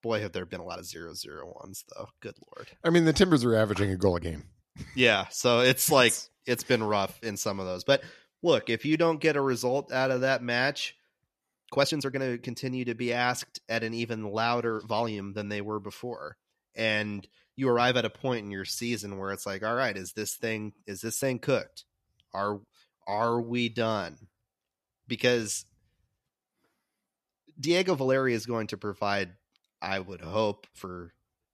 Boy, have there been a lot of 0 0 ones, though. Good Lord. I mean, the Timbers are averaging a goal a game. yeah. So it's like, it's been rough in some of those. But look, if you don't get a result out of that match, Questions are going to continue to be asked at an even louder volume than they were before. And you arrive at a point in your season where it's like, all right, is this thing, is this thing cooked? Are, are we done? Because Diego Valeri is going to provide, I would hope for